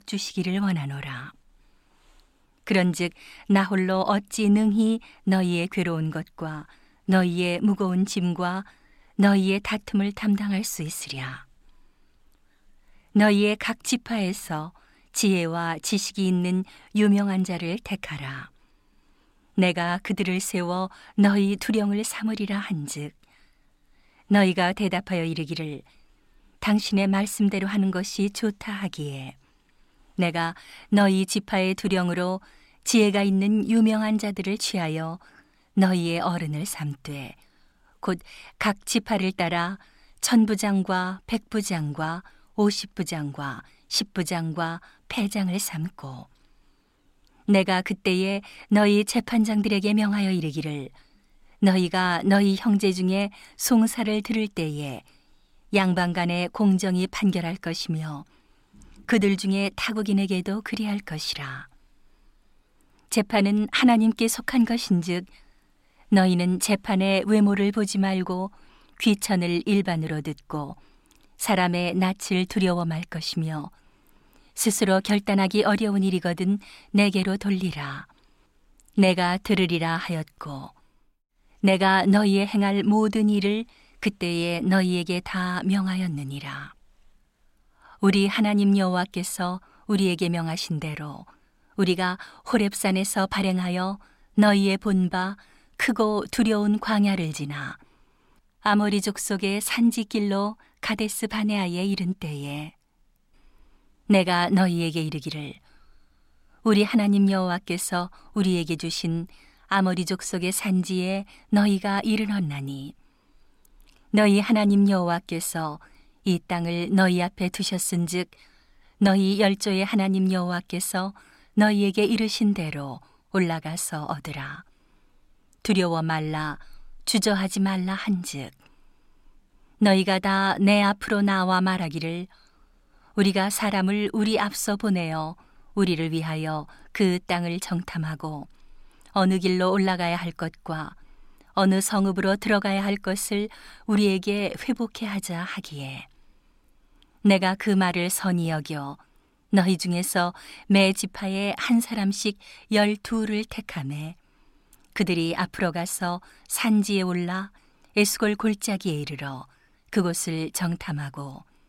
주시기를 원하노라. 그런즉 나홀로 어찌 능히 너희의 괴로운 것과 너희의 무거운 짐과 너희의 다툼을 담당할 수 있으랴? 너희의 각 지파에서 지혜와 지식이 있는 유명한 자를 택하라. 내가 그들을 세워 너희 두령을 삼으리라 한즉 너희가 대답하여 이르기를 당신의 말씀대로 하는 것이 좋다 하기에 내가 너희 지파의 두령으로 지혜가 있는 유명한 자들을 취하여 너희의 어른을 삼되 곧각 지파를 따라 천부장과 백부장과 오십부장과 십부장과 폐장을 삼고, 내가 그때에 너희 재판장들에게 명하여 이르기를 "너희가 너희 형제 중에 송사를 들을 때에 양반 간에 공정히 판결할 것이며, 그들 중에 타국인에게도 그리할 것이라." 재판은 하나님께 속한 것인즉, 너희는 재판의 외모를 보지 말고 귀천을 일반으로 듣고 사람의 낯을 두려워 말 것이며, 스스로 결단하기 어려운 일이거든 내게로 돌리라. 내가 들으리라 하였고, 내가 너희의 행할 모든 일을 그때에 너희에게 다 명하였느니라. 우리 하나님 여호와께서 우리에게 명하신 대로, 우리가 호랩산에서 발행하여 너희의 본바 크고 두려운 광야를 지나, 아모리족 속의 산지길로 가데스 바네아에 이른 때에, 내가 너희에게 이르기를 우리 하나님 여호와께서 우리에게 주신 아머리 족속의 산지에 너희가 이르렀나니 너희 하나님 여호와께서 이 땅을 너희 앞에 두셨은즉 너희 열조의 하나님 여호와께서 너희에게 이르신 대로 올라가서 얻으라 두려워 말라 주저하지 말라 한즉 너희가 다내 앞으로 나와 말하기를 우리가 사람을 우리 앞서 보내어 우리를 위하여 그 땅을 정탐하고 어느 길로 올라가야 할 것과 어느 성읍으로 들어가야 할 것을 우리에게 회복해 하자 하기에 내가 그 말을 선이 여겨 너희 중에서 매 지파에 한 사람씩 열두를 택함해 그들이 앞으로 가서 산지에 올라 에스골 골짜기에 이르러 그곳을 정탐하고